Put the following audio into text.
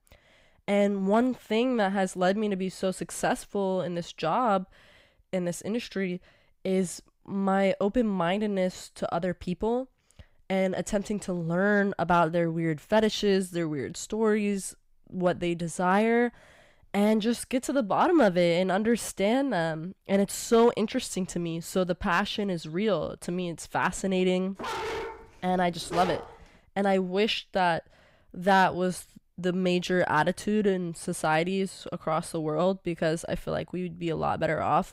And one thing that has led me to be so successful in this job, in this industry, is my open mindedness to other people. And attempting to learn about their weird fetishes, their weird stories, what they desire, and just get to the bottom of it and understand them. And it's so interesting to me. So the passion is real. To me, it's fascinating. And I just love it. And I wish that that was the major attitude in societies across the world because I feel like we would be a lot better off.